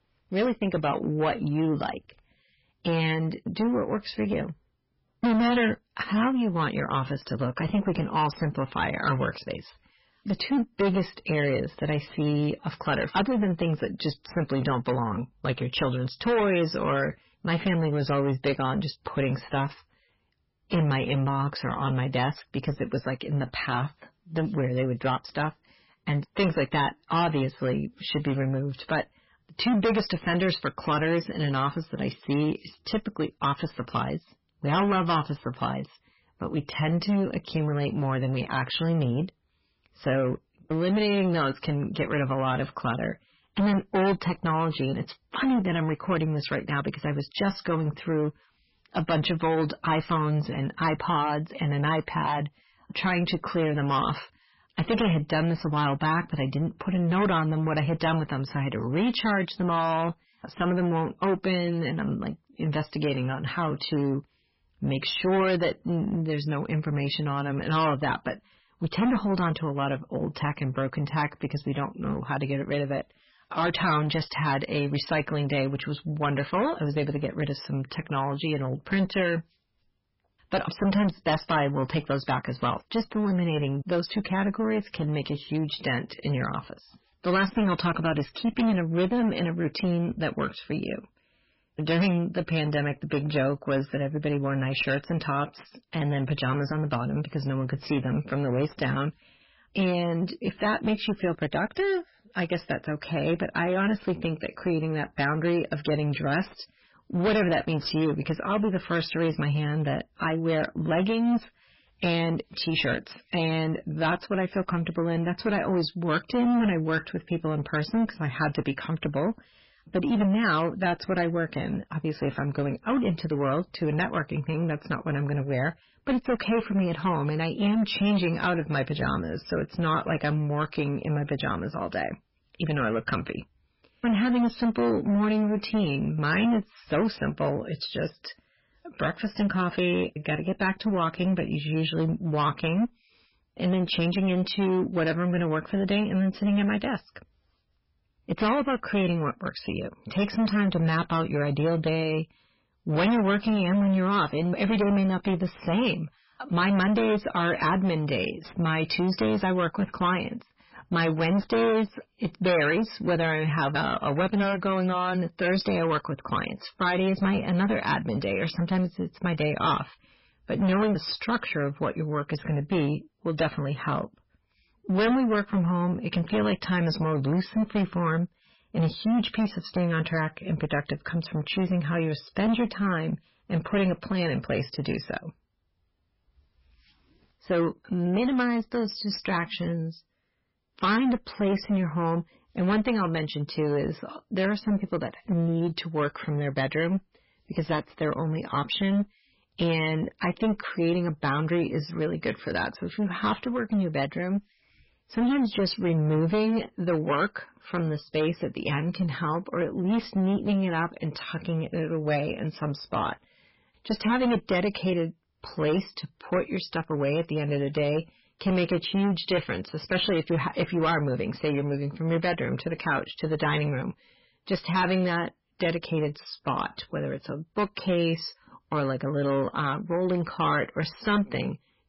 Really think about what you like and do what works for you. No matter how you want your office to look, I think we can all simplify our workspace. The two biggest areas that I see of clutter, other than things that just simply don't belong, like your children's toys or my family was always big on just putting stuff in my inbox or on my desk because it was like in the path the, where they would drop stuff. And things like that obviously should be removed. But the two biggest offenders for clutters in an office that I see is typically office supplies. We all love office supplies, but we tend to accumulate more than we actually need. So eliminating those can get rid of a lot of clutter. And then old technology. And it's funny that I'm recording this right now because I was just going through a bunch of old iPhones and iPods and an iPad, trying to clear them off. I think I had done this a while back, but I didn't put a note on them what I had done with them. So I had to recharge them all. Some of them won't open. And I'm like investigating on how to make sure that n- there's no information on them and all of that. But we tend to hold on to a lot of old tech and broken tech because we don't know how to get rid of it our town just had a recycling day which was wonderful i was able to get rid of some technology an old printer but sometimes best buy will take those back as well just eliminating those two categories can make a huge dent in your office the last thing i'll talk about is keeping in a rhythm and a routine that works for you during the pandemic the big joke was that everybody wore nice shirts and tops and then pajamas on the bottom because no one could see them from the waist down and if that makes you feel productive I guess that's okay. But I honestly think that creating that boundary of getting dressed, whatever that means to you, because I'll be the first to raise my hand that I wear leggings and t shirts. And that's what I feel comfortable in. That's what I always worked in when I worked with people in person because I had to be comfortable. But even now, that's what I work in. Obviously, if I'm going out into the world to a networking thing, that's not what I'm going to wear, but it's okay for me at home. And I am changing out of my pajamas. So it's not like I'm working in my pajamas all day. Even though I look comfy. When having a simple morning routine, mine is so simple. It's just breakfast and coffee. I got to get back to walking, but it's usually walking, and then changing into whatever I'm going to work for the day, and then sitting at my desk. It's all about creating what works for you. Take some time to map out your ideal day when you're working and when you're off. And every day may not be the same. My Mondays are admin days, my Tuesdays, I work with clients. My Wednesdays, it varies whether I have a, a webinar going on. Thursday, I work with clients. Friday is my another admin day, or sometimes it's my day off. But knowing the structure of what your work is going to be will definitely help. When we work from home, it can feel like time is more loose and freeform. And a huge piece of staying on track and productive comes from choosing how you spend your time and putting a plan in place to do so. So minimize those distractions. Find a place in your home. And one thing I'll mention too is there are some people that need to work from their bedroom because that's their only option. And I think creating a boundary is really good for that. So if you have to work in your bedroom, sometimes just removing the work from the space at the end can help, or at least neatening it up and tucking it away in some spot. Just having a dedicated place to put your stuff away at the end of the day can make a huge difference especially if you ha- if you are moving say you're moving from your bedroom to the couch to the dining room just having that dedicated spot whether it's a bookcase or like a little uh, rolling cart or something